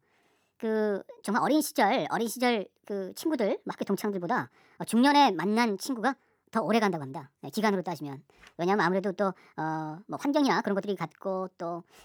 그 정말 어린 시절, 어린 시절 그 친구들, 학교 동창들보다 중년에 만난 친구가 더 오래 간다고 합니다. 네, 기간으로 따지면 왜냐하면 아무래도 또 어뭐 환경이나 그런 것들이 같고또